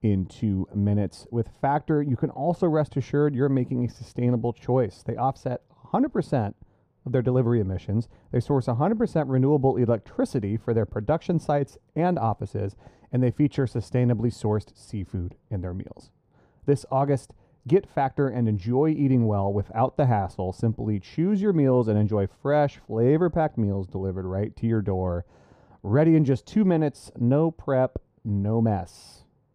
in two minutes with factor you can also rest assured you're making a sustainable choice they offset 100% of their delivery emissions they source 100% renewable electricity for their production sites and offices and they feature sustainably sourced seafood in their meals this august Get Factor and enjoy eating well without the hassle. Simply choose your meals and enjoy fresh, flavor-packed meals delivered right to your door, ready in just 2 minutes, no prep, no mess.